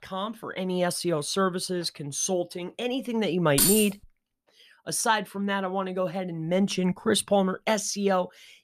for any SEO services, consulting, anything that you might need. Aside from that, I wanna go ahead and mention Chris Palmer SEO.